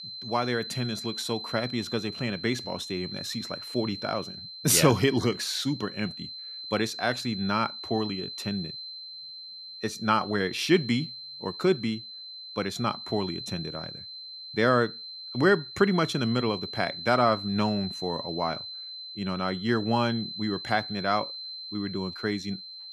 why their attendance looks so crappy is because they play in a baseball stadium that seats like forty thousand. Yeah. So it looks super empty. But it's actually not poorly attended. It's not where it should be or could be, but it's not poorly attended either. There are we're pretty much in the middle of the pack. That I've known for a while. You know, in our year one we were packing it out. We were doing crazy